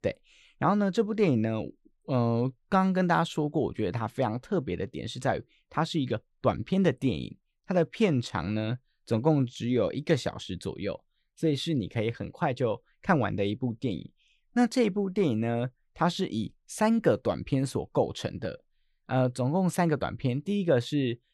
对。然后呢，这部电影呢，呃，刚刚跟大家说过，我觉得它非常特别的点是在于，它是一个短片的电影，它的片长呢，总共只有一个小时左右，所以是你可以很快就看完的一部电影。那这一部电影呢，它是以三个短片所构成的，呃，总共三个短片，第一个是。